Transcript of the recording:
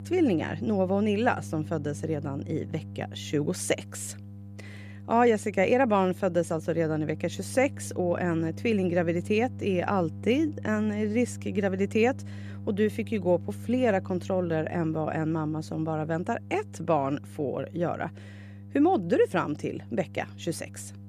Nova och Nilla, som föddes redan i vecka 26. Ja Jessica, era barn föddes alltså redan i vecka 26 och en tvillinggraviditet är alltid en riskgraviditet. Och du fick ju gå på flera kontroller än vad en mamma som bara väntar ett barn får göra. Hur mådde du fram till vecka 26?